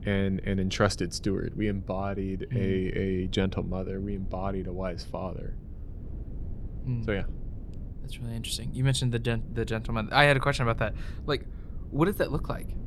an, an entrusted steward we embodied mm-hmm. a, a gentle mother we embodied a wise father mm. so yeah that's really interesting you mentioned the, gen- the gentleman i had a question about that like what does that look like